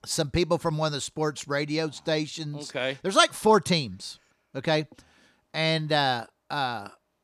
some people from one of the sports radio stations. Okay. There's like four teams. Okay. And, uh,